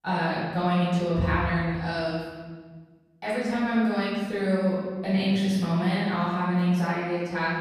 uh, going into a pattern of every time I'm going through an anxious moment, I'll have an anxiety